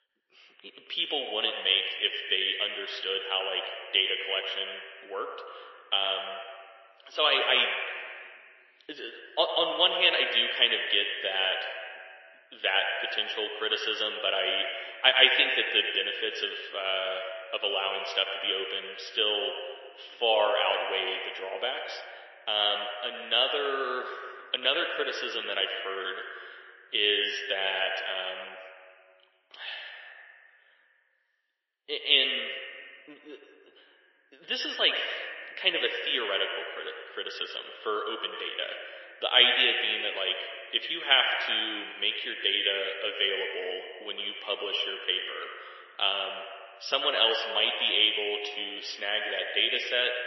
people wouldn't make if they understood how like data collection worked. Um, so I, I, on one hand, I do kind of get that that potential criticism, but I I, I think that the benefits of uh, of allowing stuff to be open still. Far outweigh the drawbacks. Um, another, another criticism that I've heard is that, um, in this is like kind of a theoretical criti- criticism for open data. The idea being that, like, if you have to make your data available when you publish your paper. Um, someone else might be able to snag that data set